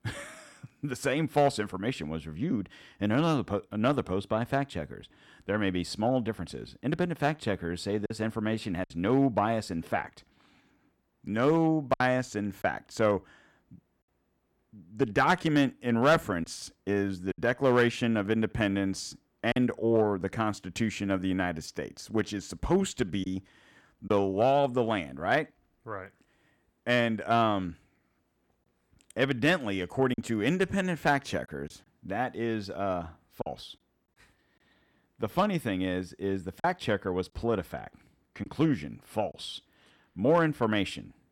the same false information was reviewed in another po- another post by fact checkers. There may be small differences. Independent fact checkers say this information has no bias in fact, no bias in fact. So the document in reference is the Declaration of Independence. And or the Constitution of the United States, which is supposed to be the law of the land, right? Right. And um, evidently, according to independent fact checkers, that is uh, false. The funny thing is, is the fact checker was Politifact. Conclusion: False. More information: